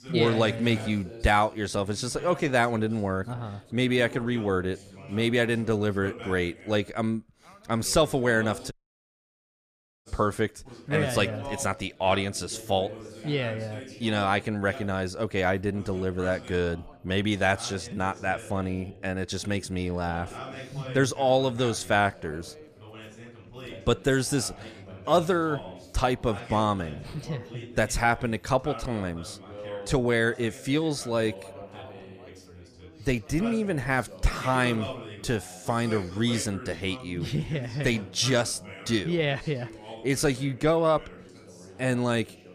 or yeah, like yeah, make yeah. you doubt yourself it's just like okay that one didn't work uh-huh. maybe I could reword it maybe I didn't deliver it great like I'm I'm self-aware enough to perfect and yeah, it's like yeah. it's not the audience's fault. Yeah, yeah. You know, I can recognize, okay, I didn't deliver that good. Maybe that's just not that funny and it just makes me laugh. Mm-hmm. There's all of those factors. But there's this other type of bombing that's happened a couple times to where it feels like they didn't even have time to find a reason to hate you. Yeah. They just do. Yeah, yeah. It's like you go up and like,